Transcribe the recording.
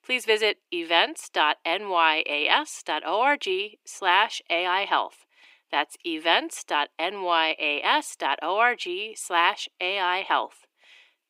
please visit events.nyas.org/aihealth. That's events.nyas.org slash AI Health.